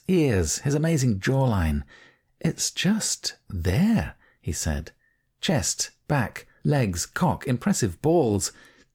ears, his amazing jawline. It's just there, he said chest, back, legs, cock, impressive balls.